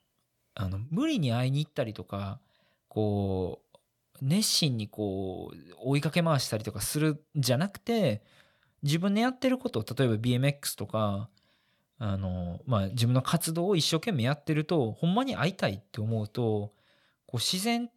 あの無理に会いに行ったりとかこう熱心にこう追いかけ回したりとかするんじゃなくて自分でやってることを例えば BMX とかあの、まあ、自分の活動を一生懸命やってるとほんまに会いたいって思うとこう自然